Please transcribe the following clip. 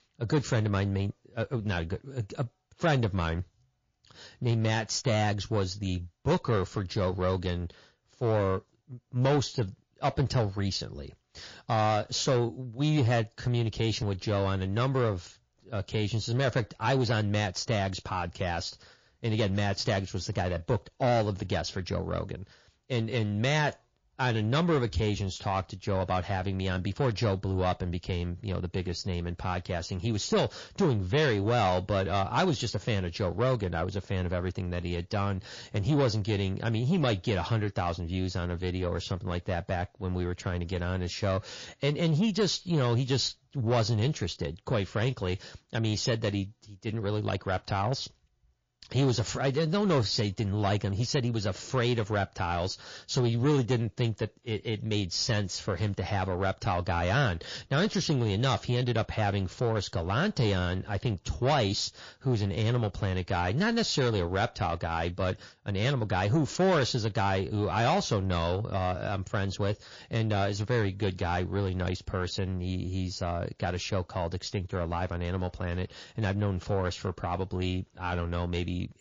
A good friend of mine, main, uh, not a good a, a friend of mine named matt staggs was the booker for joe rogan for most of up until recently uh, so we had communication with joe on a number of occasions as a matter of fact i was on matt staggs podcast and again matt staggs was the guy that booked all of the guests for joe rogan and and matt on a number of occasions, talked to Joe about having me on before Joe blew up and became, you know, the biggest name in podcasting. He was still doing very well, but uh, I was just a fan of Joe Rogan. I was a fan of everything that he had done, and he wasn't getting. I mean, he might get a hundred thousand views on a video or something like that back when we were trying to get on his show, and and he just, you know, he just wasn't interested. Quite frankly, I mean, he said that he he didn't really like reptiles. He was afraid I I don't know if they didn't like him. He said he was afraid of reptiles, so he really didn't think that it, it made sense for him to have a reptile guy on. Now, interestingly enough, he ended up having Forrest Galante on, I think twice, who's an Animal Planet guy, not necessarily a reptile guy, but an animal guy. Who Forrest is a guy who I also know. Uh, I'm friends with, and uh, is a very good guy, really nice person. He, he's uh, got a show called Extinct or Alive on Animal Planet, and I've known Forrest for probably I don't know, maybe